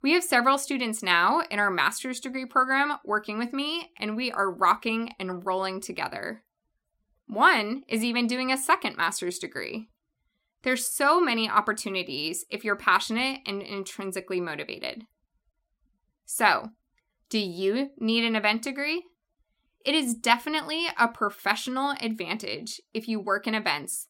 We have several students now in our master's degree program working with me and we are rocking and rolling together. One is even doing a second master's degree. There's so many opportunities if you're passionate and intrinsically motivated. So, do you need an event degree? It is definitely a professional advantage if you work in events